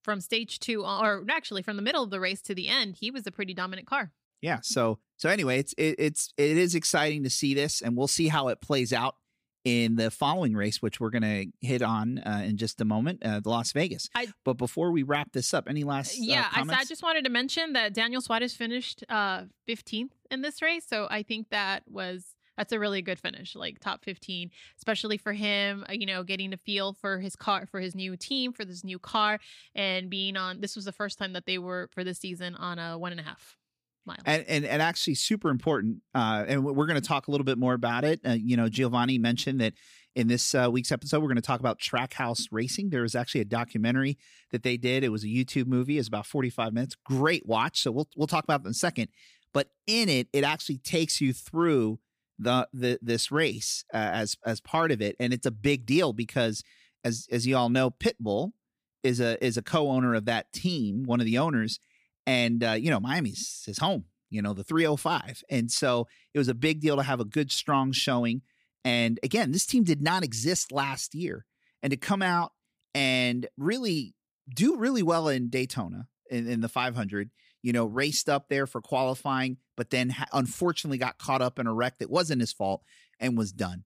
from stage two, or actually from the middle of the race to the end, he was a pretty dominant car. Yeah. So, so anyway, it's it, it's it is exciting to see this, and we'll see how it plays out. In the following race, which we're going to hit on uh, in just a moment, the uh, Las Vegas. I, but before we wrap this up, any last uh, yeah, uh, I, I just wanted to mention that Daniel Suarez finished uh 15th in this race. So I think that was that's a really good finish, like top 15, especially for him. You know, getting a feel for his car, for his new team, for this new car, and being on. This was the first time that they were for this season on a one and a half. And, and, and actually super important uh, and we're going to talk a little bit more about it uh, you know Giovanni mentioned that in this uh, week's episode we're going to talk about track house racing there was actually a documentary that they did it was a YouTube movie it was about 45 minutes great watch so we'll we'll talk about it in a second but in it it actually takes you through the the this race uh, as as part of it and it's a big deal because as as you all know pitbull is a is a co-owner of that team one of the owners and, uh, you know, Miami's his home, you know, the 305. And so it was a big deal to have a good, strong showing. And again, this team did not exist last year. And to come out and really do really well in Daytona in, in the 500, you know, raced up there for qualifying, but then ha- unfortunately got caught up in a wreck that wasn't his fault and was done.